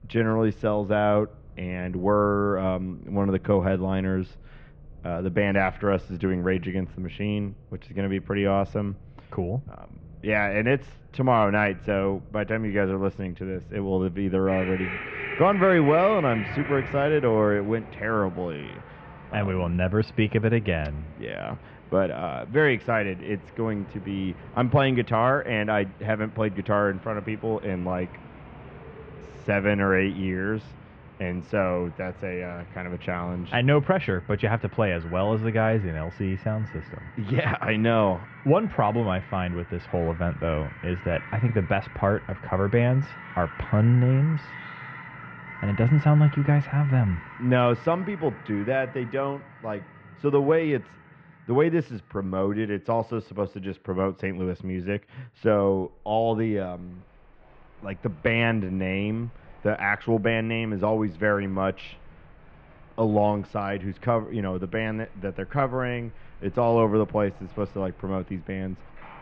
generally sells out, and we're um, one of the co headliners. Uh, the band after us is doing Rage Against the Machine, which is going to be pretty awesome. Cool. Um, yeah and it's tomorrow night so by the time you guys are listening to this it will have either already gone very well and i'm super excited or it went terribly and um, we will never speak of it again yeah but uh, very excited it's going to be i'm playing guitar and i haven't played guitar in front of people in like seven or eight years and so that's a uh, kind of a challenge i know pressure but you have to play as well as the guys in lc sound system yeah i know one problem I find with this whole event, though, is that I think the best part of cover bands are pun names, and it doesn't sound like you guys have them. No, some people do that. They don't like so the way it's the way this is promoted. It's also supposed to just promote St. Louis music. So all the um, like the band name, the actual band name, is always very much. Alongside, who's cover you know the band that, that they're covering? It's all over the place. It's supposed to like promote these bands.